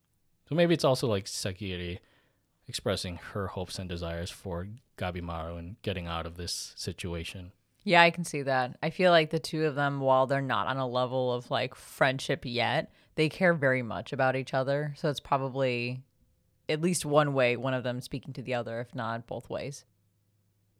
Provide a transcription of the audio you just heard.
So maybe it's also like Sakiri expressing her hopes and desires for Gabimaru and getting out of this situation. Yeah, I can see that. I feel like the two of them, while they're not on a level of like friendship yet, they care very much about each other. So it's probably at least one way, one of them speaking to the other, if not both ways.